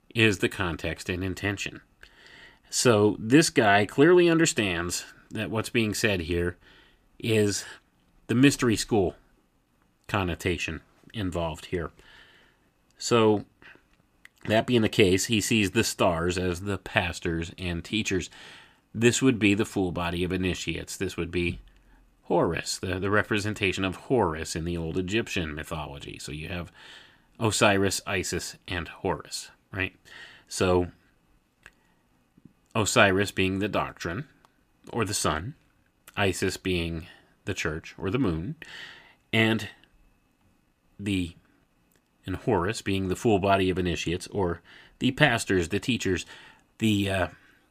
is the context and intention. So this guy clearly understands that what's being said here is the mystery school connotation involved here so that being the case he sees the stars as the pastors and teachers this would be the full body of initiates this would be horus the, the representation of horus in the old egyptian mythology so you have osiris isis and horus right so osiris being the doctrine or the sun, Isis being the church, or the moon, and the and Horus being the full body of initiates, or the pastors, the teachers, the